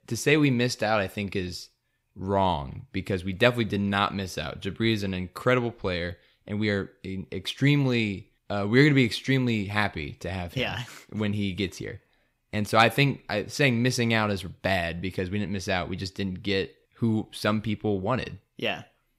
to say we missed out, I think is wrong because we definitely did not miss out. Jabri is an incredible player, and we are extremely, uh, we're going to be extremely happy to have him yeah. when he gets here. And so I think I, saying missing out is bad because we didn't miss out. We just didn't get who some people wanted. Yeah.